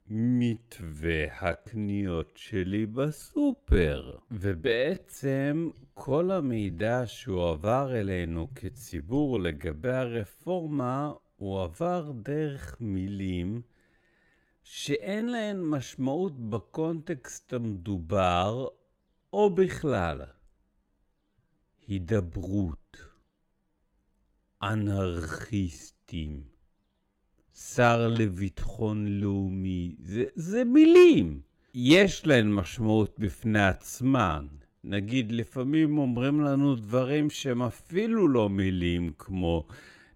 מתווה הקניות שלי בסופר. ובעצם, כל המידע שהועבר אלינו כציבור לגבי הרפורמה, הועבר דרך מילים שאין להן משמעות בקונטקסט המדובר, או בכלל. הידברות, אנרכיסטים, שר לביטחון לאומי, זה, זה מילים. יש להן משמעות בפני עצמן. נגיד, לפעמים אומרים לנו דברים שהם אפילו לא מילים, כמו